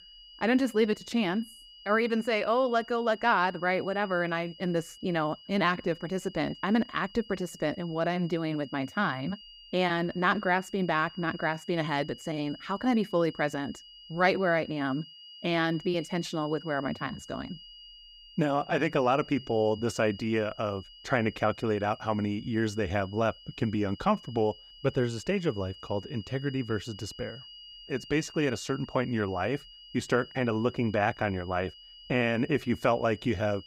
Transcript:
I don't just leave it to chance or even say, "Oh, let go, let God, right? Whatever. And I am this, you know, inactive participant, I'm an active participant in what I'm doing with my time and not grasping back, not grasping ahead, but saying, how can I be fully present, right where I am and be intentional with where my time is going? Now, I think a lot of people, this idea of trying to calculate out how many years they have left can be uncomfortable, but there's a stage of life called integrity versus despair. It's basically at a certain point in your life, you start kind of looking back on your life. And if you felt like you have